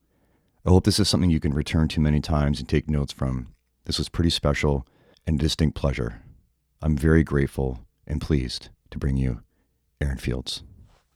i hope this is something you can return to many times and take notes from this was pretty special and a distinct pleasure i'm very grateful and pleased to bring you aaron fields